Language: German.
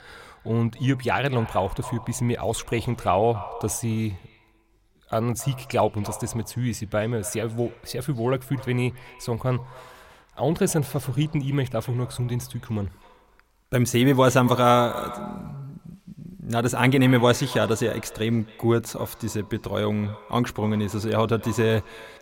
Und ich habe jahrelang braucht dafür, bis ich mir aussprechen traue, dass ich an sie Sieg glaube und dass das mit zu ist. Ich bin immer sehr, wohl, sehr viel wohler gefühlt, wenn ich sagen kann, andere sind Favoriten, ich möchte einfach nur gesund ins Ziel kommen. Beim Sebi war es einfach auch na, das Angenehme war sicher, dass er extrem gut auf diese Betreuung angesprungen ist. Also er hat halt diese